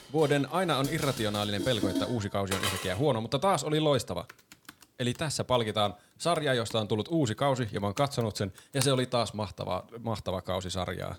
vuoden aina on irrationaalinen pelko, että uusi kausi on yhtäkkiä huono, mutta taas oli loistava. Eli tässä palkitaan sarja, josta on tullut uusi kausi ja mä oon katsonut sen. Ja se oli taas mahtava, mahtava kausi sarjaa,